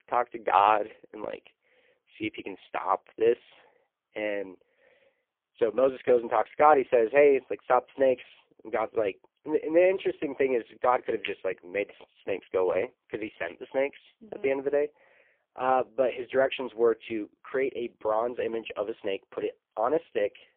talk to God and like see if he can stop this? And so Moses goes and talks to God. He says, hey, like stop the snakes. And God's like, and the, and the interesting thing is God could have just like made the snakes go away because he sent the snakes mm-hmm. at the end of the day. Uh, but his directions were to create a bronze image of a snake, put it on a stick,